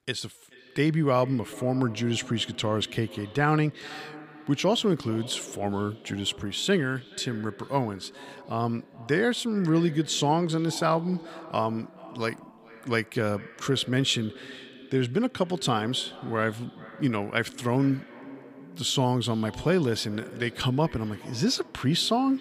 It's the f- debut album of former Judas Priest guitarist KK Downing, which also includes former Judas Priest singer Tim Ripper Owens. Um, there are some really good songs on this album, um, like like uh, Chris mentioned. There's been a couple times where I've you know I've thrown the songs on my playlist and they come up and I'm like is this a priest song